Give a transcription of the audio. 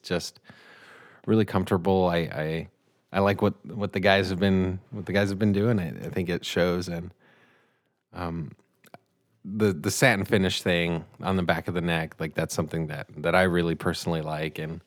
just really comfortable. I I, I like what what the guys have been what the guys have been doing. I, I think it shows, and um, the the satin finish thing on the back of the neck, like that's something that that I really personally like. And